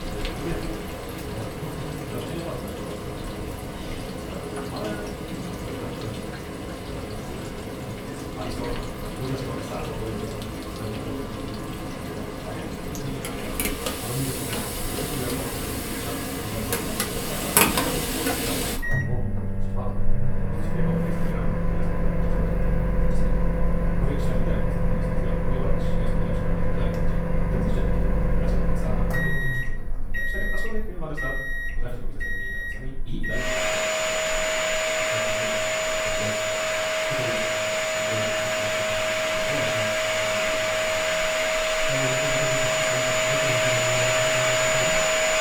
to bym go nie wziął za monety, bo, bo, bo raczej się nie opłaca brać bramkarzy za takie drogich w FIFA 20. Ale ma, moim zdaniem to jest. też Stegen jest na pierwszym miejscu. Za nimi jest Allison. Równa się wandersar, bo to jest zawodnik zarówno podobny, jeżeli chodzi o animację, posturę i zachowanie. No i za nimi jest Dawid De Gea, a za nimi jest Manuel Neuer. Więc jeżeli ktoś lubi Alisona w FIFA 20 to Wandersar to jest bardzo podobna karta, aczkolwiek wiele osób gdzieś tam pisało mi, że słabo im broni, albo że puszczasz maty, albo że coś takiego. A ja sobie zagrałem nim wiele spotkań i muszę przyznać, że czasami ratował mi. Moje cztery litery, więc na pewno nie jest taki zły jak go malują, ale też nie jest to najlepszy bramkarz w grze, gdzie ten zaszczytny tytuł raczej do końca gry będzie już nosił Mark Andre Stegen. Aczkolwiek Wandersar. Potrafi się popisać swoimi interwencjami i wydaje mi się, że niektóre animacje, które ma są dla niego, przypisane tylko dla niego albo są charakterystyczne, bo wiele z takich sytuacji kluczowych dla spotkania Wanderstar próbował obronić, gdzie nigdy wcześniej czegoś takiego nie widziałem, a czasami najprostszy możliwy strzał prosto w niego wpadał do bramki. To jeżeli chodzi o top 10 wszystkich uramkarzy w grze, które miejsce zajmuje Wandersar oceniony na 89?